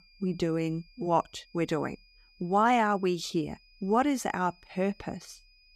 we doing what we're doing? Why are we here? What is our purpose?